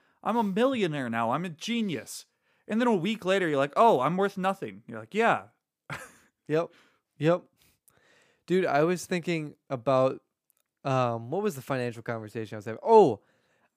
i'm a millionaire now i'm a genius and then a week later, you're like, oh, I'm worth nothing. You're like, yeah. yep. Yep. Dude, I was thinking about um, what was the financial conversation I was having? Oh,